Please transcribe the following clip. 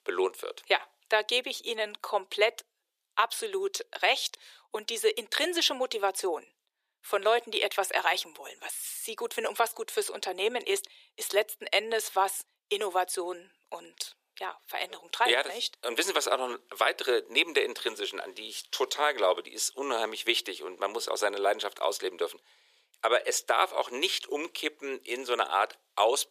belohnt wird. Ja, da gebe ich Ihnen komplett absolut recht. Und diese intrinsische Motivation von Leuten, die etwas erreichen wollen, was Sie gut finden und was gut fürs Unternehmen ist, ist letzten Endes was Innovation und ja, Veränderung treibt, nicht? Ja, und wissen wir auch noch weitere, neben der intrinsischen, an die ich total glaube, die ist unheimlich wichtig und man muss auch seine Leidenschaft ausleben dürfen. Aber es darf auch nicht umkippen in so eine Art